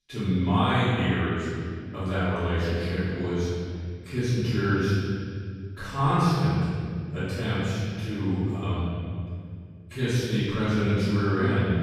to my ears of that relationship was Kissinger's Constant attempts to um, kiss the president's rear end.